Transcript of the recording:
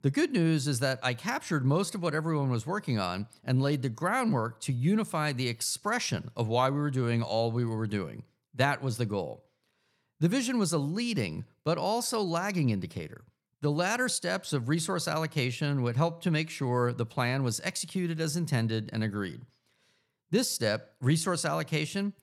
The good news is that I captured most of what everyone was working on and laid the groundwork to unify the expression of why we were doing all we were doing. That was the goal. The vision was a leading but also lagging indicator. The latter steps of resource allocation would help to make sure the plan was executed as intended and agreed. This step, resource allocation,